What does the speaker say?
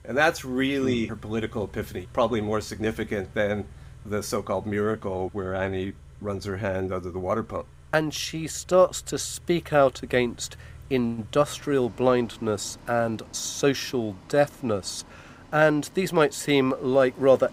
And that's really her political epiphany, probably more significant than the so called miracle where Annie runs her hand out of the water pump. and she starts to speak out against industrial blindness and social deafness and these might seem like rather